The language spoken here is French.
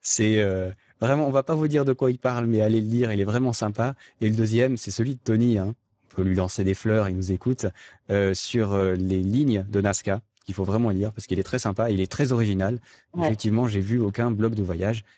C'est euh... Vraiment, on va pas vous dire de quoi il parle, mais allez le lire, il est vraiment sympa. Et le deuxième, c'est celui de Tony, hein. on peut lui lancer des fleurs, il nous écoute euh, sur euh, les lignes de Nazca, qu'il faut vraiment lire parce qu'il est très sympa, il est très original. Ouais. Effectivement, j'ai vu aucun blog de voyage